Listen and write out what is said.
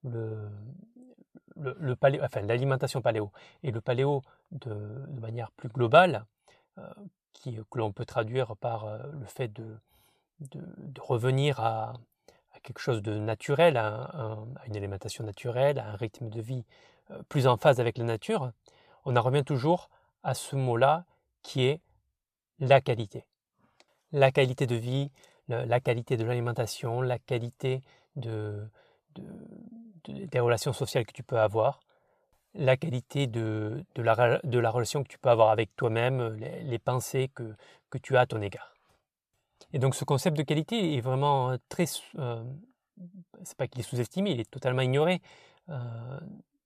le, le, le paléo, enfin l'alimentation paléo et le paléo de, de manière plus globale, euh, qui, que l'on peut traduire par le fait de, de, de revenir à, à quelque chose de naturel, à, un, à une alimentation naturelle, à un rythme de vie plus en phase avec la nature, on en revient toujours à ce mot-là qui est la qualité. La qualité de vie la qualité de l'alimentation, la qualité de, de, de, des relations sociales que tu peux avoir, la qualité de, de, la, de la relation que tu peux avoir avec toi-même, les, les pensées que, que tu as à ton égard. Et donc, ce concept de qualité est vraiment très, euh, c'est pas qu'il est sous-estimé, il est totalement ignoré euh,